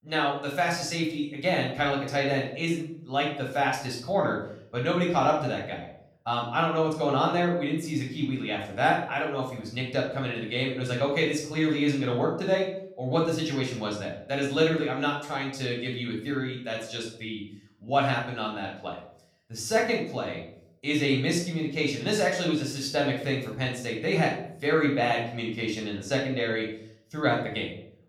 Now, the fastest safety, again, kind of like a tight end, isn't like the fastest corner. But nobody caught up to that guy. Um, I don't know what's going on there. We didn't see Zaki Wheatley after that. I don't know if he was nicked up coming into the game. And it was like, okay, this clearly isn't going to work today or what the situation was there that is literally i'm not trying to give you a theory that's just the what happened on that play the second play is a miscommunication and this actually was a systemic thing for penn state they had very bad communication in the secondary throughout the game